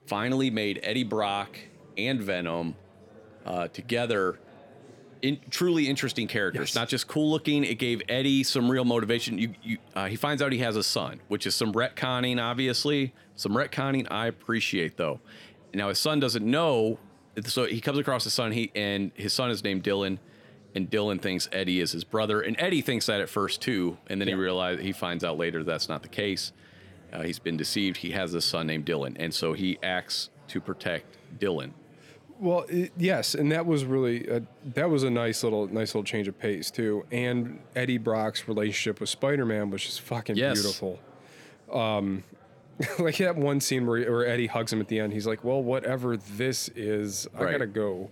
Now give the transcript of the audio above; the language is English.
finally made Eddie Brock. And Venom, uh, together, in truly interesting characters. Yes. Not just cool looking. It gave Eddie some real motivation. You, you uh, he finds out he has a son, which is some retconning. Obviously, some retconning. I appreciate though. Now his son doesn't know, so he comes across the son. He and his son is named Dylan, and Dylan thinks Eddie is his brother, and Eddie thinks that at first too. And then yeah. he realized he finds out later that's not the case. Uh, he's been deceived. He has a son named Dylan, and so he acts to protect Dylan well it, yes and that was really a, that was a nice little nice little change of pace too and eddie brock's relationship with spider-man was just fucking yes. beautiful um like that one scene where, where eddie hugs him at the end he's like well whatever this is right. i gotta go